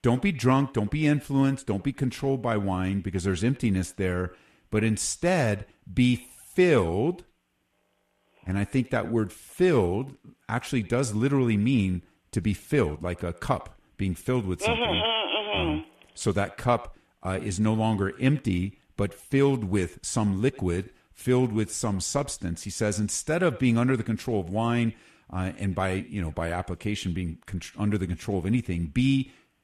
don't be drunk, don't be influenced, don't be controlled by wine because there's emptiness there but instead be filled and i think that word filled actually does literally mean to be filled like a cup being filled with something uh-huh, uh-huh. Um, so that cup uh, is no longer empty but filled with some liquid filled with some substance he says instead of being under the control of wine uh, and by you know by application being con- under the control of anything be